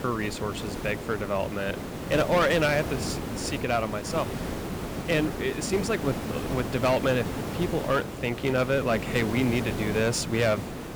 resources, beg for development, and or and I have to see- seek it out of myself. And it seems like with with development, if, if people aren't thinking of it, like, hey, we need to do this, we have.